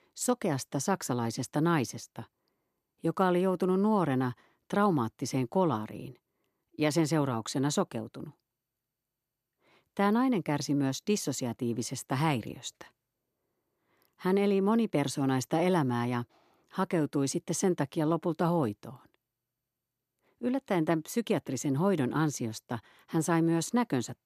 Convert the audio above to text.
sokeasta saksalaisesta naisesta, joka oli joutunut nuorena traumaattiseen kolariin ja sen seurauksena sokeutunut. Tämä nainen kärsi myös dissosiatiivisesta häiriöstä. Hän eli monipersonaista elämää ja hakeutui sitten sen takia lopulta hoitoon. Yllättäen tämän psykiatrisen hoidon ansiosta hän sai myös näkönsä